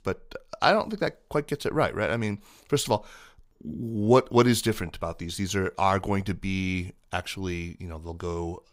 but I don't think that quite gets it right, right? I mean, first of all, what what is different about these? These are are going to be actually, you know, they'll go